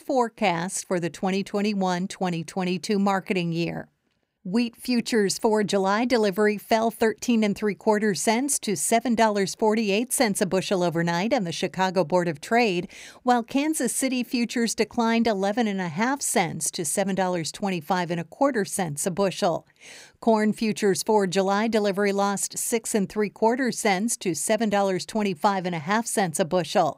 forecast for the 2021-2022 marketing year Wheat futures for July delivery fell 13 and three quarter cents to $7.48 a bushel overnight on the Chicago Board of Trade, while Kansas City futures declined 11 and a half cents to $7.25 and a quarter cents a bushel. Corn futures for July delivery lost six and three quarter cents to $7.25 and a half cents a bushel.